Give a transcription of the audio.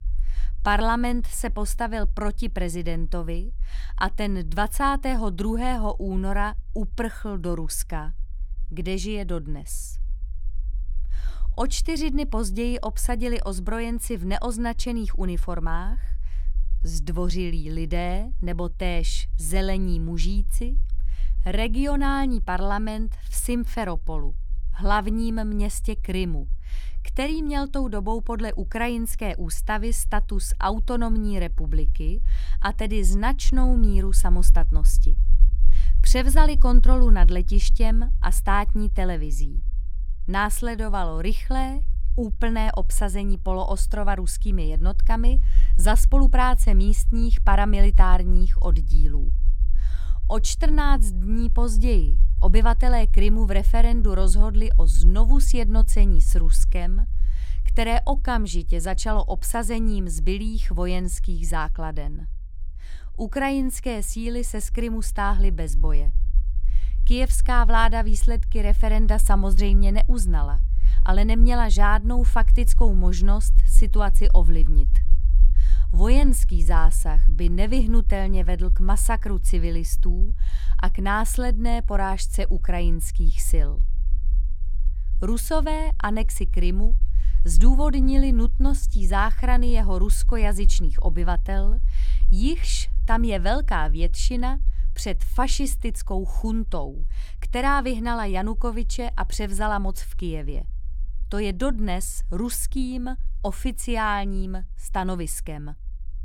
Parlament se postavil proti prezidentovi a ten 22. února uprchl do Ruska, kde žije dodnes. O čtyři dny později obsadili ozbrojenci v neoznačených uniformách zdvořilí lidé nebo též zelení mužíci regionální parlament v Simferopolu, hlavním městě Krymu. Který měl tou dobou podle ukrajinské ústavy status autonomní republiky a tedy značnou míru samostatnosti. Převzali kontrolu nad letištěm a státní televizí. Následovalo rychlé, úplné obsazení poloostrova ruskými jednotkami za spolupráce místních paramilitárních oddílů. O 14 dní později. Obyvatelé Krymu v referendu rozhodli o znovu sjednocení s Ruskem, které okamžitě začalo obsazením zbylých vojenských základen. Ukrajinské síly se z Krymu stáhly bez boje. Kijevská vláda výsledky referenda samozřejmě neuznala, ale neměla žádnou faktickou možnost situaci ovlivnit. Vojenský zásah by nevyhnutelně vedl k masakru civilistů a k následné porážce ukrajinských sil. Rusové anexi Krymu zdůvodnili nutností záchrany jeho ruskojazyčných obyvatel, jichž tam je velká většina před fašistickou chuntou, která vyhnala Janukoviče a převzala moc v Kijevě. To je dodnes ruským oficiálním stanoviskem.